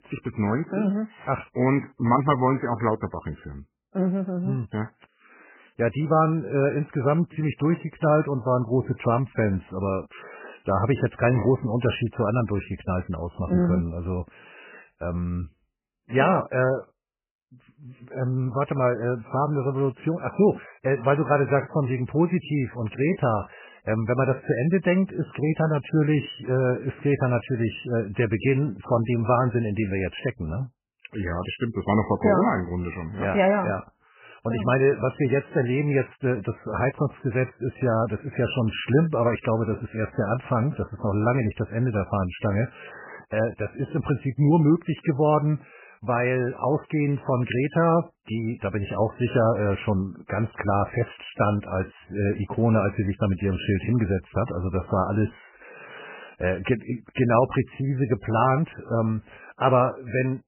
bis 90. Mhm. Ach. Und manchmal wollen sie auch Lauterbach hinführen. Mhm, mhm. Ja? Ja, die waren äh, insgesamt ziemlich durchgeknallt und waren große Trump-Fans, aber da habe ich jetzt keinen großen Unterschied zu anderen Durchgeknallten ausmachen mhm. können. Also ähm, ja, äh, warte mal, äh, farbende Revolution. Ach so, äh, weil du gerade sagst von wegen positiv und Greta. Äh, wenn man das zu Ende denkt, ist Greta natürlich, äh, ist Greta natürlich äh, der Beginn von dem Wahnsinn, in dem wir jetzt stecken, ne? Ja, das stimmt. Das war noch vor Corona ja. im Grunde schon. Ja, Ja, ja. ja. ja. Und ich meine, was wir jetzt erleben, jetzt, das Heizungsgesetz ist ja, das ist ja schon schlimm, aber ich glaube, das ist erst der Anfang. Das ist noch lange nicht das Ende der Fahnenstange. Das ist im Prinzip nur möglich geworden, weil ausgehend von Greta, die, da bin ich auch sicher, schon ganz klar feststand als Ikone, als sie sich da mit ihrem Schild hingesetzt hat. Also das war alles. Genau präzise geplant. Aber wenn